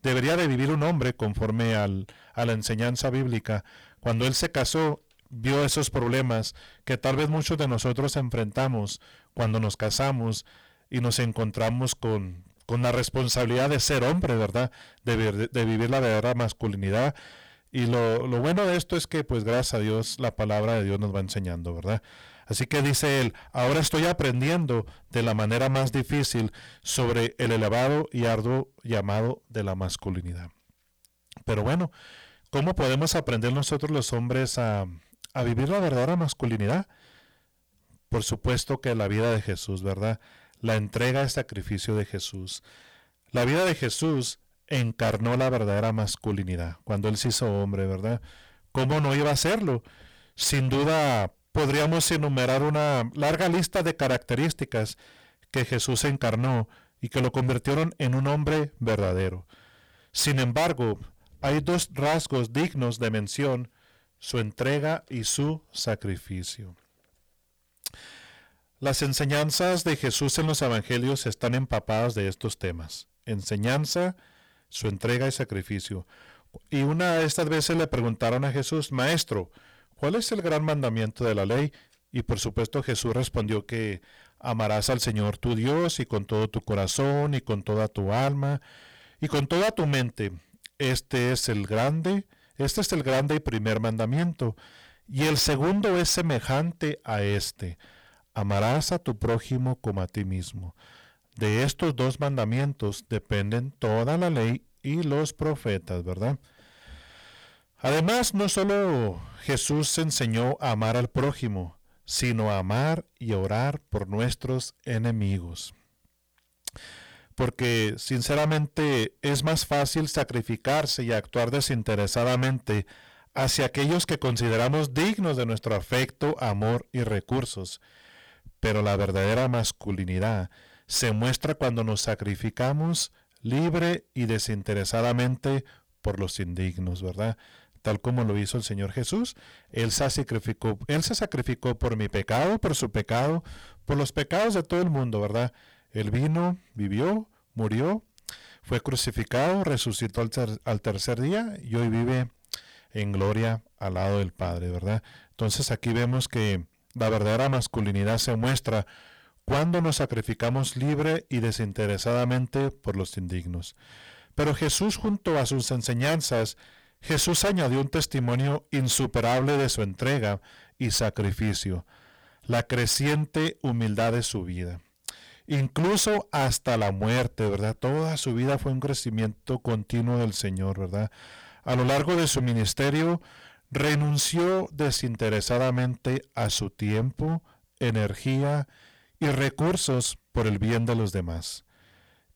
debería de vivir un hombre conforme al, a la enseñanza bíblica. Cuando él se casó, vio esos problemas que tal vez muchos de nosotros enfrentamos cuando nos casamos y nos encontramos con, con la responsabilidad de ser hombre, ¿verdad? De, de vivir la verdadera masculinidad. Y lo, lo bueno de esto es que, pues gracias a Dios, la palabra de Dios nos va enseñando, ¿verdad? Así que dice él, ahora estoy aprendiendo de la manera más difícil sobre el elevado y arduo llamado de la masculinidad. Pero bueno, ¿cómo podemos aprender nosotros los hombres a, a vivir la verdadera masculinidad? Por supuesto que la vida de Jesús, ¿verdad? La entrega es sacrificio de Jesús. La vida de Jesús encarnó la verdadera masculinidad cuando él se hizo hombre, ¿verdad? ¿Cómo no iba a serlo? Sin duda podríamos enumerar una larga lista de características que Jesús encarnó y que lo convirtieron en un hombre verdadero. Sin embargo, hay dos rasgos dignos de mención, su entrega y su sacrificio. Las enseñanzas de Jesús en los Evangelios están empapadas de estos temas enseñanza, su entrega y sacrificio. Y una de estas veces le preguntaron a Jesús, Maestro, ¿cuál es el gran mandamiento de la ley? Y por supuesto, Jesús respondió que amarás al Señor tu Dios, y con todo tu corazón, y con toda tu alma, y con toda tu mente. Este es el grande, este es el grande y primer mandamiento, y el segundo es semejante a este. Amarás a tu prójimo como a ti mismo. De estos dos mandamientos dependen toda la ley y los profetas, ¿verdad? Además, no sólo Jesús enseñó a amar al prójimo, sino a amar y a orar por nuestros enemigos. Porque, sinceramente, es más fácil sacrificarse y actuar desinteresadamente hacia aquellos que consideramos dignos de nuestro afecto, amor y recursos. Pero la verdadera masculinidad se muestra cuando nos sacrificamos libre y desinteresadamente por los indignos, ¿verdad? Tal como lo hizo el Señor Jesús. Él se sacrificó, Él se sacrificó por mi pecado, por su pecado, por los pecados de todo el mundo, ¿verdad? Él vino, vivió, murió, fue crucificado, resucitó al, ter- al tercer día y hoy vive en gloria al lado del Padre, ¿verdad? Entonces aquí vemos que... La verdadera masculinidad se muestra cuando nos sacrificamos libre y desinteresadamente por los indignos. Pero Jesús junto a sus enseñanzas, Jesús añadió un testimonio insuperable de su entrega y sacrificio, la creciente humildad de su vida. Incluso hasta la muerte, ¿verdad? Toda su vida fue un crecimiento continuo del Señor, ¿verdad? A lo largo de su ministerio renunció desinteresadamente a su tiempo, energía y recursos por el bien de los demás.